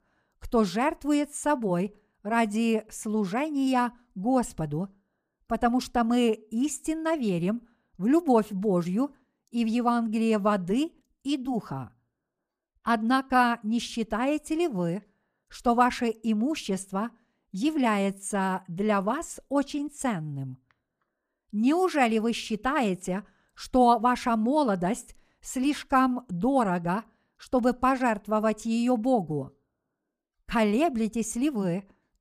кто жертвует собой ради служения Господу, потому что мы истинно верим в любовь Божью и в Евангелие воды и духа. Однако, не считаете ли вы, что ваше имущество является для вас очень ценным? Неужели вы считаете, что ваша молодость слишком дорога, чтобы пожертвовать ее Богу. Колеблетесь ли вы,